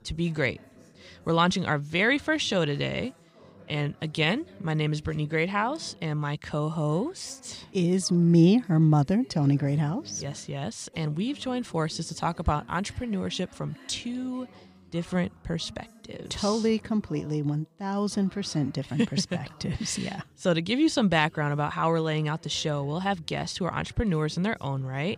to be great. We're launching our very first show today. And again, my name is Brittany Greathouse and my co-host is me, her mother, Tony Greathouse. Yes, yes. And we've joined forces to talk about entrepreneurship from two different perspectives. Totally, completely, one thousand percent different perspectives. yeah. So to give you some background about how we're laying out the show, we'll have guests who are entrepreneurs in their own right.